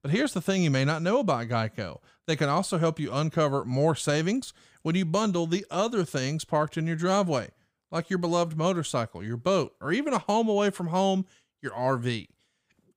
here's the thing you may not know about Geico they can also help you uncover more savings when you bundle the other things parked in your driveway, like your beloved motorcycle, your boat, or even a home away from home, your RV.